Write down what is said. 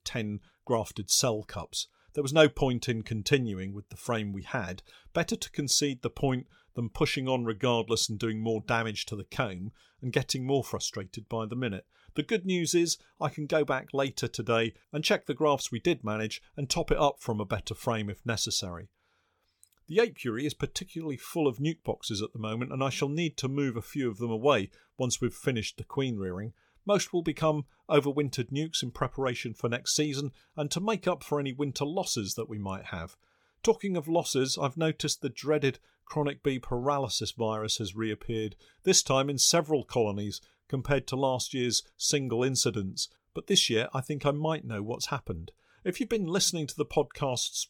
10 grafted cell cups. There was no point in continuing with the frame we had. Better to concede the point than pushing on regardless and doing more damage to the comb and getting more frustrated by the minute. The good news is I can go back later today and check the grafts we did manage and top it up from a better frame if necessary. The apiary is particularly full of nuke boxes at the moment, and I shall need to move a few of them away once we've finished the queen rearing. Most will become overwintered nukes in preparation for next season and to make up for any winter losses that we might have. Talking of losses, I've noticed the dreaded chronic bee paralysis virus has reappeared, this time in several colonies, compared to last year's single incidents. But this year, I think I might know what's happened. If you've been listening to the podcasts